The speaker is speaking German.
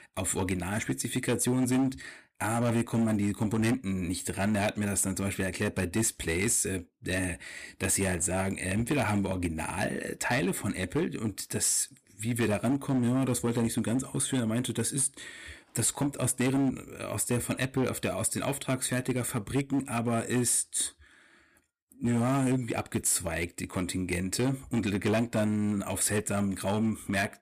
auf Originalspezifikation sind. Aber wir kommen an die Komponenten nicht ran. Er hat mir das dann zum Beispiel erklärt bei Displays, äh, äh, dass sie halt sagen, äh, entweder haben wir Originalteile von Apple und das, wie wir da rankommen, ja, das wollte er nicht so ganz ausführen. Er meinte, das ist, das kommt aus deren, aus der von Apple, auf der, aus den Auftragsfertiger Fabriken, aber ist ja irgendwie abgezweigt, die Kontingente, und gelangt dann auf seltsamen, grauen